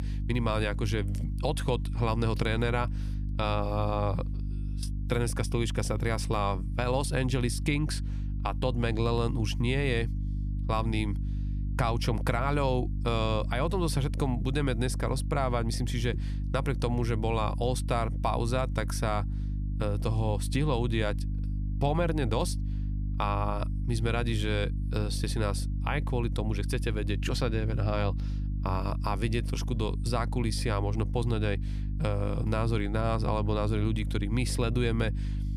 minimálne akože odchod hlavného trenera. Uh, trénerská stolička sa triasla v Los Angeles Kings a Todd McLellan už nie je hlavným kaučom kráľov. Uh, aj o tomto sa všetkom budeme dneska rozprávať. Myslím si, že napriek tomu, že bola All-Star pauza, tak sa uh, toho stihlo udiať pomerne dosť. A my sme radi, že ste si nás aj kvôli tomu, že chcete vedieť, čo sa deje v NHL a, a vedieť trošku do zákulisia a možno poznať aj e, názory nás alebo názory ľudí, ktorých my sledujeme.